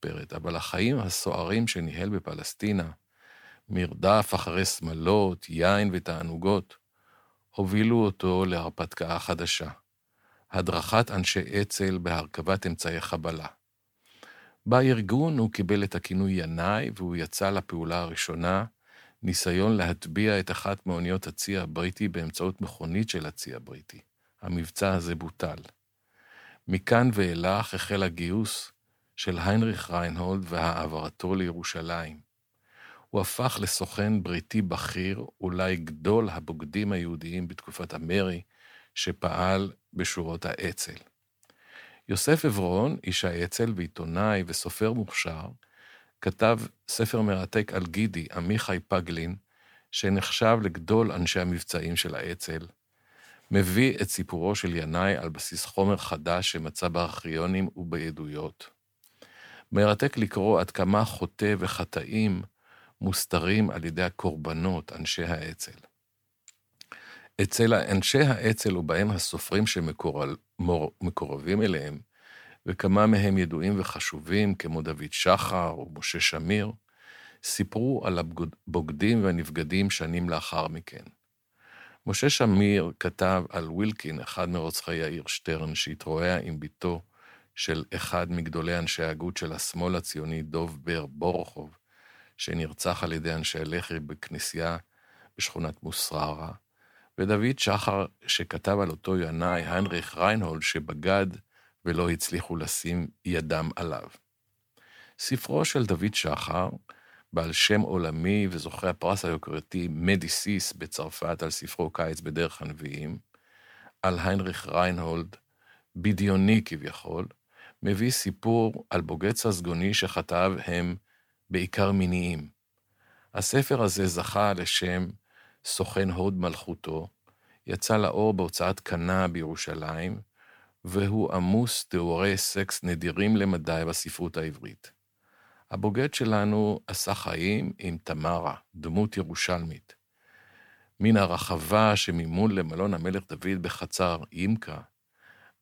אבל החיים הסוערים שניהל בפלסטינה, מרדף אחרי שמלות, יין ותענוגות, הובילו אותו להרפתקה חדשה, הדרכת אנשי אצ"ל בהרכבת אמצעי חבלה. בארגון הוא קיבל את הכינוי ינאי והוא יצא לפעולה הראשונה. ניסיון להטביע את אחת מאוניות הצי הבריטי באמצעות מכונית של הצי הבריטי. המבצע הזה בוטל. מכאן ואילך החל הגיוס של היינריך ריינהולד והעברתו לירושלים. הוא הפך לסוכן בריטי בכיר, אולי גדול הבוגדים היהודיים בתקופת אמרי, שפעל בשורות האצ"ל. יוסף עברון, איש האצ"ל ועיתונאי וסופר מוכשר, כתב ספר מרתק על גידי, עמיחי פגלין, שנחשב לגדול אנשי המבצעים של האצל, מביא את סיפורו של ינאי על בסיס חומר חדש שמצא בארכיונים ובעדויות. מרתק לקרוא עד כמה חוטא וחטאים מוסתרים על ידי הקורבנות, אנשי האצל. אצל אנשי האצל ובהם הסופרים שמקורבים אליהם, וכמה מהם ידועים וחשובים, כמו דוד שחר או משה שמיר, סיפרו על הבוגדים והנבגדים שנים לאחר מכן. משה שמיר כתב על וילקין, אחד מרוצחי העיר שטרן, שהתרועע עם בתו של אחד מגדולי אנשי ההגות של השמאל הציוני, דוב בר בורוכוב, שנרצח על ידי אנשי הלח"י בכנסייה בשכונת מוסררה, ודוד שחר, שכתב על אותו ינאי, הנריך ריינהולד, שבגד ולא הצליחו לשים ידם עליו. ספרו של דוד שחר, בעל שם עולמי וזוכה הפרס היוקרתי מדיסיס בצרפת, על ספרו קיץ בדרך הנביאים, על היינריך ריינהולד, בדיוני כביכול, מביא סיפור על בוגד ססגוני שכתב הם בעיקר מיניים. הספר הזה זכה לשם סוכן הוד מלכותו, יצא לאור בהוצאת קנה בירושלים, והוא עמוס תיאורי סקס נדירים למדי בספרות העברית. הבוגד שלנו עשה חיים עם תמרה, דמות ירושלמית. מן הרחבה שממול למלון המלך דוד בחצר אימכה,